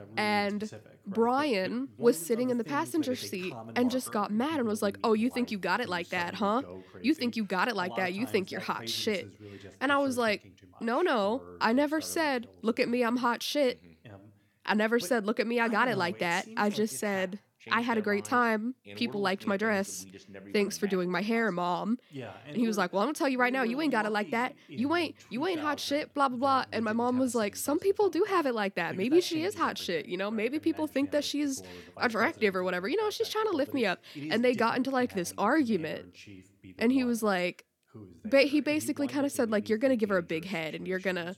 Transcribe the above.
And Brian was sitting in the passenger seat and just got mad and was like, oh, you think you got it like that, huh? You think you got it like that, you think you're hot shit. And I was like, No, no, I never said, look at me, I'm hot shit. I never said, look at me, I got it like that. I just said, I had a great time. People liked my dress. Thanks for doing my hair, mom. And he was like, Well, I'm gonna tell you right now, you ain't got it like that. You ain't you ain't hot shit, blah, blah, blah. And my mom was like, Some people do have it like that. Maybe she is hot shit, you know? Maybe people think that she's attractive or whatever. You know, she's trying to lift me up. And they got into like this argument and he was like but ba- he basically kind of said like you're going to give her a big head and you're going to